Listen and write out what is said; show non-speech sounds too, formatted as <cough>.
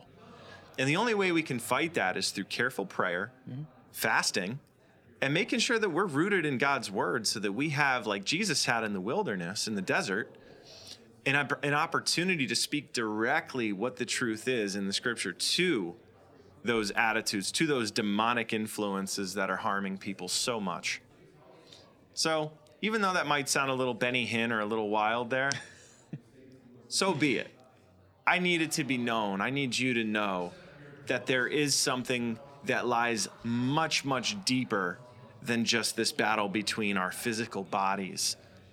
And the only way we can fight that is through careful prayer, mm-hmm. fasting. And making sure that we're rooted in God's word so that we have, like Jesus had in the wilderness, in the desert, an, an opportunity to speak directly what the truth is in the scripture to those attitudes, to those demonic influences that are harming people so much. So, even though that might sound a little Benny Hinn or a little wild there, <laughs> so be it. I need it to be known. I need you to know that there is something that lies much, much deeper than just this battle between our physical bodies